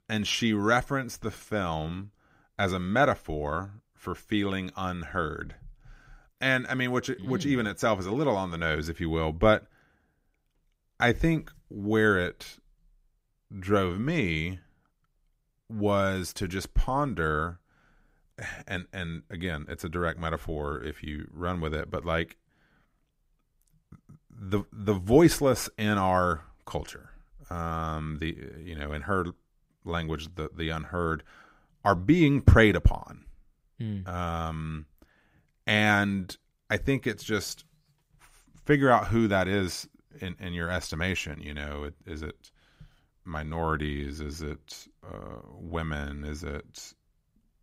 and she referenced the film as a metaphor for feeling unheard. And I mean, which, which even itself is a little on the nose, if you will, but I think where it drove me was to just ponder. And, and again, it's a direct metaphor if you run with it, but like, the, the voiceless in our culture, um, the you know, in her language, the the unheard are being preyed upon, mm. um, and I think it's just figure out who that is in in your estimation. You know, is it minorities? Is it uh, women? Is it